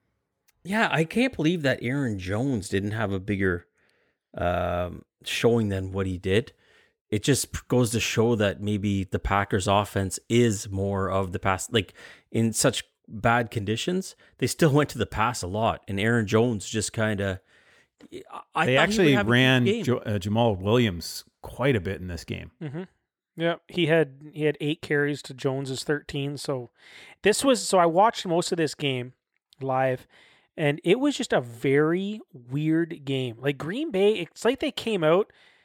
Yeah, I can't believe that Aaron Jones didn't have a bigger um, showing than what he did. It just goes to show that maybe the Packers' offense is more of the pass. Like in such bad conditions, they still went to the pass a lot. And Aaron Jones just kind of. They actually ran jo- uh, Jamal Williams quite a bit in this game. Mm hmm yeah he had he had eight carries to jones's 13 so this was so i watched most of this game live and it was just a very weird game like green bay it's like they came out